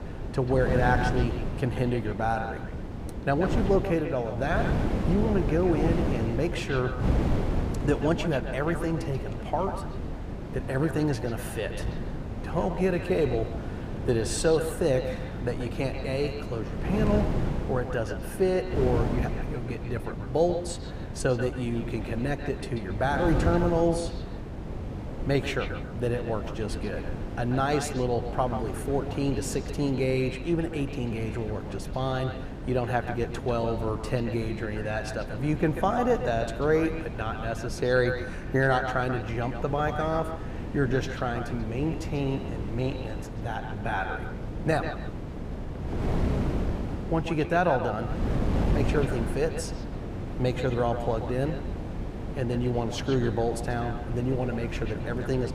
to where it actually can hinder your battery now once you've located all of that you want to go in and make sure that once you have everything taken apart that everything is going to fit don't get a cable that is so thick that you can't a close your panel or it doesn't fit or you have to go get different bolts so that you can connect it to your battery terminals make sure that it works just good a nice little probably 14 to 16 gauge, even 18 gauge will work just fine. You don't have to get 12 or 10 gauge or any of that stuff. If you can find it, that's great, but not necessary. You're not trying to jump the bike off, you're just trying to maintain and maintenance that battery. Now, once you get that all done, make sure everything fits, make sure they're all plugged in. And then you want to screw your bolts down, and then you want to make sure that everything is